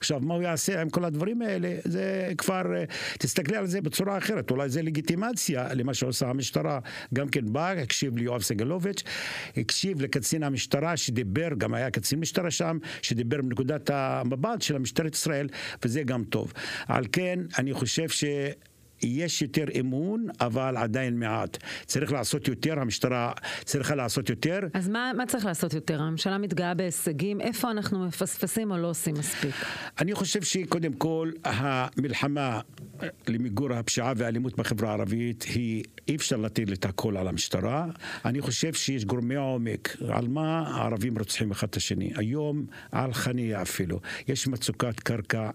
עכשיו, מה הוא יעשה עם כל הדברים האלה? זה כבר, תסתכלי על זה בצורה אחרת, אולי זה לגיטימציה למה שעושה המשטרה, גם כן בא, הקשיב ליואב סגלוביץ', הקשיב לקצין המשטרה שדיבר, גם היה קצין משטרה שם, שדיבר בנקודת המבט של המשטרת ישראל, וזה גם טוב. על כן, אני חושב ש... יש יותר אמון, אבל עדיין מעט. צריך לעשות יותר, המשטרה צריכה לעשות יותר. אז מה, מה צריך לעשות יותר? הממשלה מתגאה בהישגים. איפה אנחנו מפספסים או לא עושים מספיק? אני חושב שקודם כל, המלחמה למיגור הפשיעה והאלימות בחברה הערבית, היא אי אפשר להטיל את הכל על המשטרה. אני חושב שיש גורמי עומק על מה הערבים רוצחים אחד את השני. היום, על חניה אפילו. יש מצוקת קרקע,